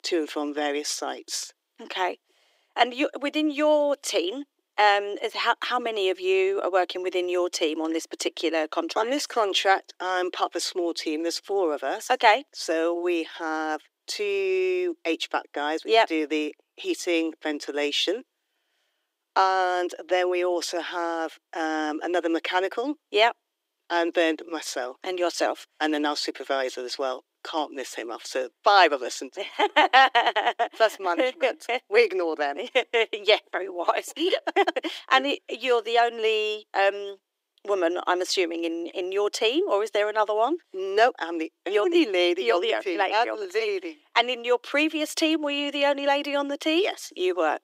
to and from various sites. Okay, and you, within your team. Um, is how, how many of you are working within your team on this particular contract? On this contract, I'm part of a small team. There's four of us. Okay, so we have two HVAC guys. who yep. Do the heating ventilation, and then we also have um, another mechanical. Yeah. And then myself. And yourself. And then our supervisor as well. Can't miss him, after Five of us. That's management. We ignore them. yeah, very wise. and you're the only um, woman, I'm assuming, in, in your team, or is there another one? No, nope, I'm the you're, only lady on the, team. O- lady. the lady. team. And in your previous team, were you the only lady on the team? Yes. You were?